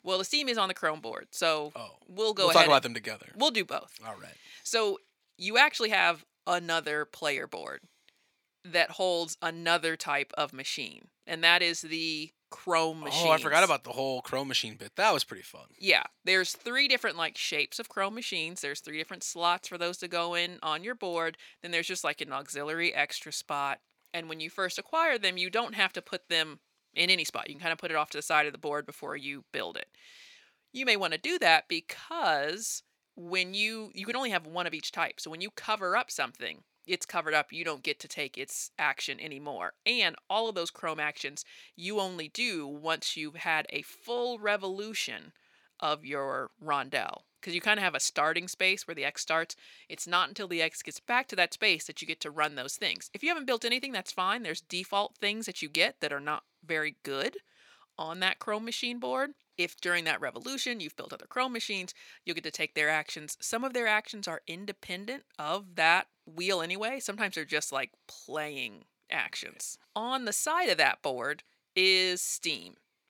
Well, the Steam is on the Chrome board. So oh. we'll go we'll ahead talk about and, them together. We'll do both. All right. So you actually have another player board. That holds another type of machine, and that is the chrome machine. Oh, I forgot about the whole chrome machine bit. That was pretty fun. Yeah. There's three different, like, shapes of chrome machines. There's three different slots for those to go in on your board. Then there's just like an auxiliary extra spot. And when you first acquire them, you don't have to put them in any spot. You can kind of put it off to the side of the board before you build it. You may want to do that because when you, you can only have one of each type. So when you cover up something, it's covered up you don't get to take its action anymore and all of those chrome actions you only do once you've had a full revolution of your rondel cuz you kind of have a starting space where the x starts it's not until the x gets back to that space that you get to run those things if you haven't built anything that's fine there's default things that you get that are not very good on that chrome machine board if during that revolution you've built other Chrome machines, you'll get to take their actions. Some of their actions are independent of that wheel anyway. Sometimes they're just like playing actions. On the side of that board is steam.